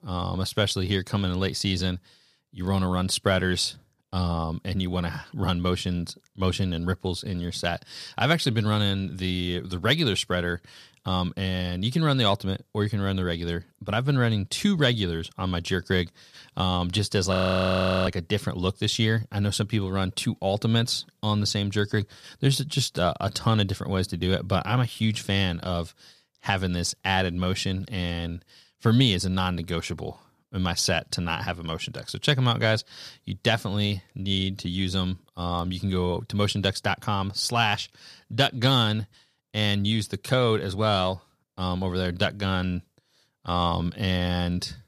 um, especially here coming in late season you want to run spreaders um and you want to run motions motion and ripples in your set. I've actually been running the the regular spreader um and you can run the ultimate or you can run the regular, but I've been running two regulars on my jerk rig um just as like a different look this year. I know some people run two ultimates on the same jerk rig. There's just a, a ton of different ways to do it, but I'm a huge fan of having this added motion and for me is a non-negotiable in my set to not have a motion duck so check them out guys you definitely need to use them um, you can go to motionducks.com slash duck gun and use the code as well um, over there duck gun um, and